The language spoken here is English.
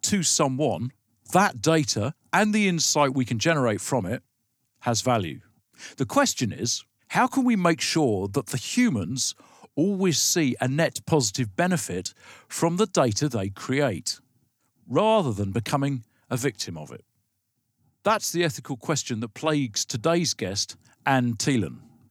to someone, that data and the insight we can generate from it has value. The question is how can we make sure that the humans? Always see a net positive benefit from the data they create rather than becoming a victim of it. That's the ethical question that plagues today's guest, Anne Thielen,